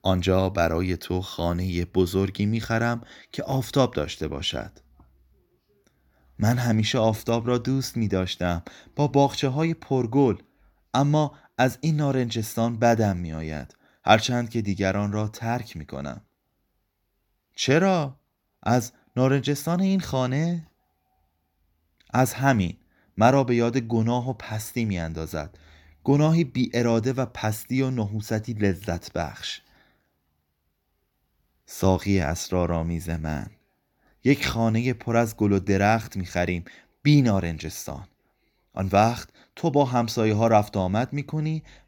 آنجا برای تو خانه بزرگی میخرم که آفتاب داشته باشد من همیشه آفتاب را دوست می داشتم با باخچه های پرگل اما از این نارنجستان بدم می آید هرچند که دیگران را ترک می کنم. چرا؟ از نارنجستان این خانه؟ از همین مرا به یاد گناه و پستی می اندازد. گناهی بی اراده و پستی و نحوستی لذت بخش ساقی اسرارآمیز من یک خانه پر از گل و درخت می خریم بی نارنجستان آن وقت تو با همسایه ها رفت آمد می کنی